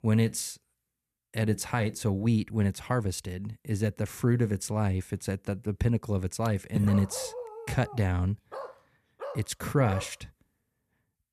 when it's at its height, so wheat when it's harvested is at the fruit of its life. It's at the, the pinnacle of its life, and mm-hmm. then it's. Cut down, it's crushed,